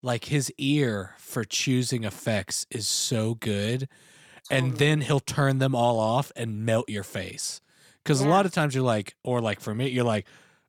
like his ear for choosing effects is so good totally. and then he'll turn them all off and melt your face cuz yeah. a lot of times you're like or like for me you're like